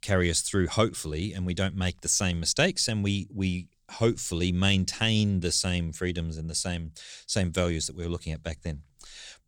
carry us through, hopefully, and we don't make the same mistakes, and we, we hopefully maintain the same freedoms and the same, same values that we were looking at back then.